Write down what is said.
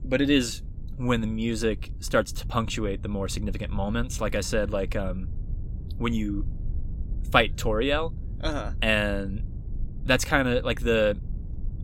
But it is when the music starts to punctuate the more significant moments. Like I said, like um, when you fight Toriel uh-huh. and. That's kind of, like, the